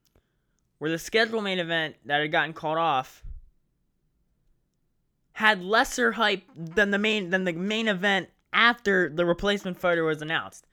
where the schedule main event that had gotten called off had lesser hype than the main than the main event. After the replacement fighter was announced,